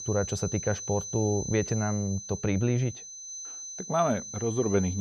čo sa týka športu, viete nám to priblížiť? Tak máme rozrobených